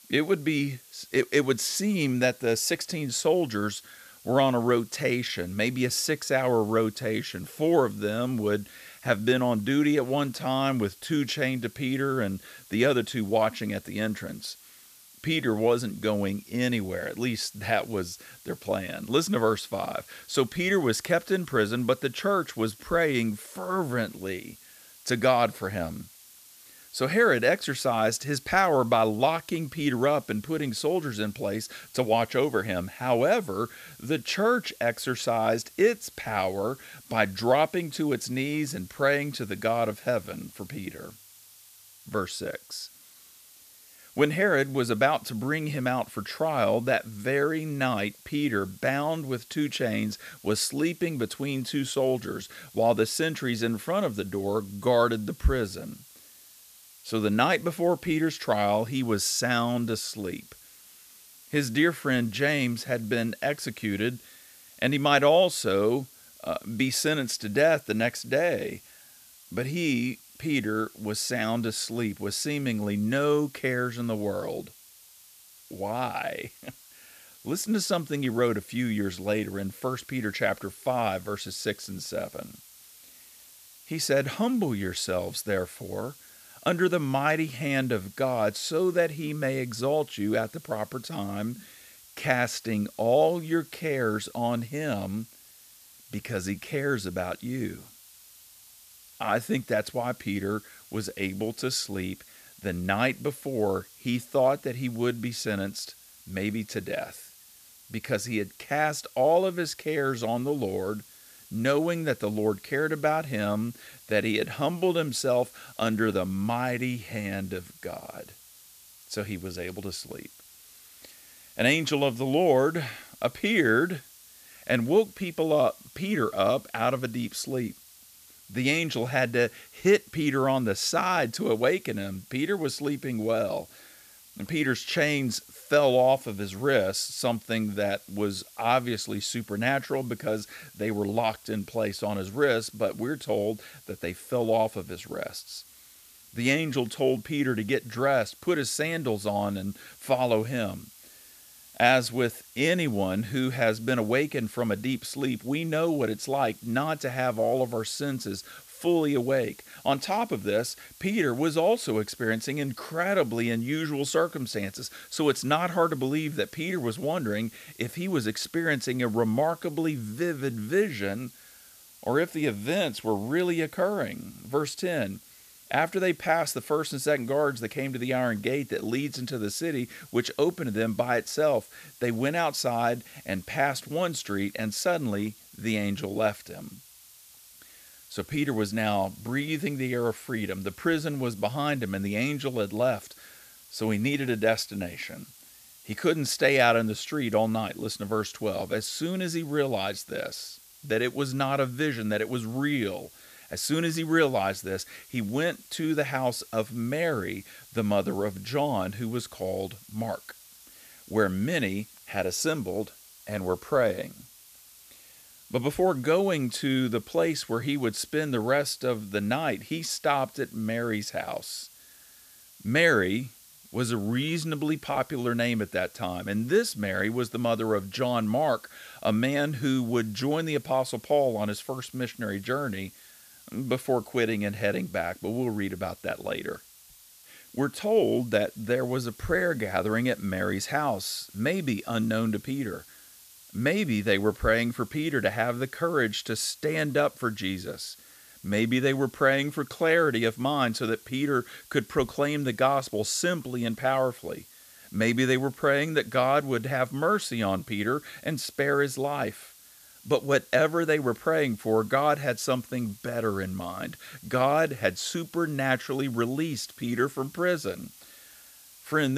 it would be it, it would seem that the 16 soldiers were on a rotation maybe a 6 hour rotation four of them would have been on duty at one time with two chained to peter and the other two watching at the entrance peter wasn't going anywhere at least that was their plan listen to verse 5 so peter was kept in prison but the church was praying fervently to god for him so, Herod exercised his power by locking Peter up and putting soldiers in place to watch over him. However, the church exercised its power by dropping to its knees and praying to the God of heaven for Peter. Verse 6 When Herod was about to bring him out for trial, that very night Peter, bound with two chains, was sleeping between two soldiers, while the sentries in front of the door guarded the prison. So the night before Peter's trial he was sound asleep his dear friend James had been executed and he might also uh, be sentenced to death the next day but he Peter was sound asleep with seemingly no cares in the world why listen to something he wrote a few years later in 1 Peter chapter 5 verses 6 and 7 he said humble yourselves therefore under the mighty hand of God, so that he may exalt you at the proper time, casting all your cares on him because he cares about you. I think that's why Peter was able to sleep the night before he thought that he would be sentenced maybe to death, because he had cast all of his cares on the Lord knowing that the lord cared about him that he had humbled himself under the mighty hand of god so he was able to sleep an angel of the lord appeared and woke people up peter up out of a deep sleep the angel had to hit peter on the side to awaken him peter was sleeping well and Peter's chains fell off of his wrists, something that was obviously supernatural because they were locked in place on his wrists, but we're told that they fell off of his wrists. The angel told Peter to get dressed, put his sandals on, and follow him. As with anyone who has been awakened from a deep sleep, we know what it's like not to have all of our senses fully awake. On top of this, Peter was also experiencing incredibly unusual circumstances. So it's not hard to believe that Peter was wondering if he was experiencing a remarkably vivid vision or if the events were really occurring. Verse 10. After they passed the first and second guards that came to the iron gate that leads into the city which opened to them by itself they went outside and passed one street and suddenly the angel left him so peter was now breathing the air of freedom the prison was behind him and the angel had left so he needed a destination he couldn't stay out in the street all night listen to verse 12 as soon as he realized this that it was not a vision that it was real as soon as he realized this, he went to the house of Mary, the mother of John, who was called Mark, where many had assembled and were praying. But before going to the place where he would spend the rest of the night, he stopped at Mary's house. Mary was a reasonably popular name at that time, and this Mary was the mother of John Mark, a man who would join the Apostle Paul on his first missionary journey. Before quitting and heading back, but we'll read about that later. We're told that there was a prayer gathering at Mary's house, maybe unknown to Peter. Maybe they were praying for Peter to have the courage to stand up for Jesus. Maybe they were praying for clarity of mind so that Peter could proclaim the gospel simply and powerfully. Maybe they were praying that God would have mercy on Peter and spare his life. But whatever they were praying for, God had something better in mind. God had supernaturally released Peter from prison. Friend,